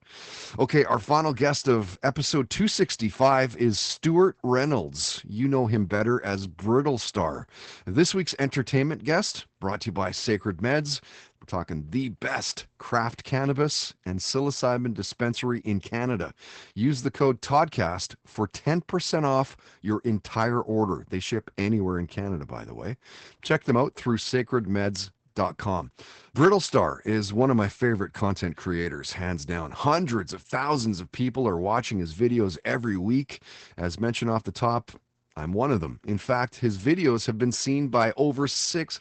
Okay, our final guest of episode 265 is Stuart Reynolds. You know him better as Brittle Star. This week's entertainment guest brought to you by Sacred Meds. Talking the best craft cannabis and psilocybin dispensary in Canada. Use the code todcast for ten percent off your entire order. They ship anywhere in Canada, by the way. Check them out through SacredMeds.com. Brittlestar is one of my favorite content creators, hands down. Hundreds of thousands of people are watching his videos every week. As mentioned off the top. I'm one of them. In fact, his videos have been seen by over